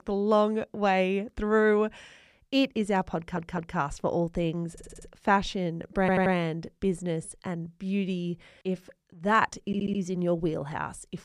the long way through. It is our podcast for all things fashion, brand, business, and beauty. If that is in your wheelhouse, if